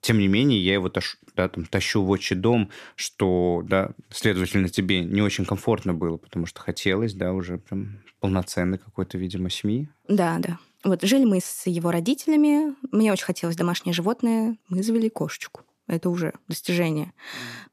Тем не менее, я его тащу, да, там, тащу в отчий дом, что, да, следовательно, тебе не очень комфортно было, потому что хотелось да, уже прям полноценной какой-то видимо семьи. Да, да. Вот жили мы с его родителями. Мне очень хотелось домашнее животное, мы завели кошечку. Это уже достижение.